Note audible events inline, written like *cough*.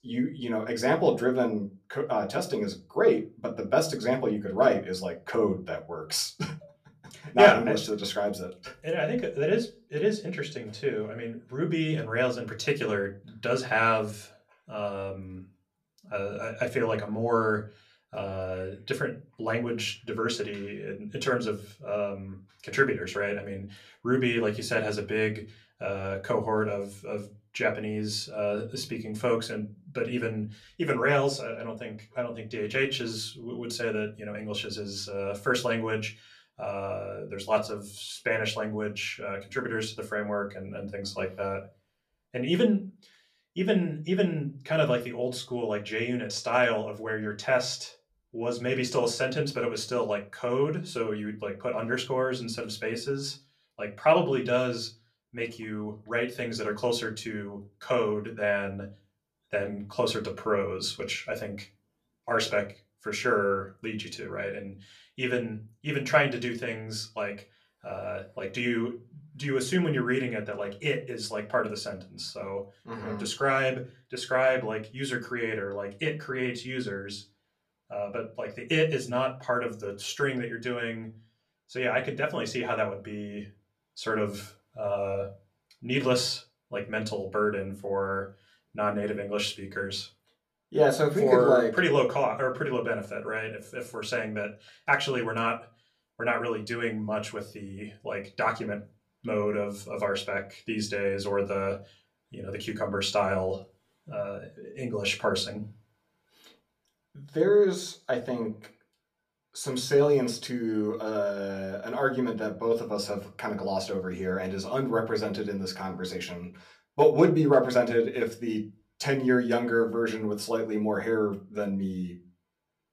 you you know example driven co- uh, testing is great but the best example you could write is like code that works *laughs* not yeah, english that describes it And i think that is, it is interesting too i mean ruby and rails in particular does have um uh, I, I feel like a more uh different language diversity in, in terms of um, contributors right I mean Ruby like you said has a big uh, cohort of, of Japanese uh, speaking folks and but even even rails I don't think I don't think DHH is, would say that you know English is his uh, first language uh, there's lots of Spanish language uh, contributors to the framework and, and things like that and even even even kind of like the old school like JUnit style of where your test was maybe still a sentence, but it was still like code. So you'd like put underscores instead of spaces. Like probably does make you write things that are closer to code than than closer to prose, which I think RSpec for sure leads you to, right? And even even trying to do things like uh, like do you do you assume when you're reading it that like it is like part of the sentence? So mm-hmm. you know, describe describe like user creator like it creates users. Uh, but like the it is not part of the string that you're doing, so yeah, I could definitely see how that would be sort of uh, needless like mental burden for non-native English speakers. Yeah, so if we for could like pretty low cost or pretty low benefit, right? If if we're saying that actually we're not we're not really doing much with the like document mode of of our spec these days or the you know the cucumber style uh, English parsing there is i think some salience to uh, an argument that both of us have kind of glossed over here and is unrepresented in this conversation but would be represented if the 10 year younger version with slightly more hair than me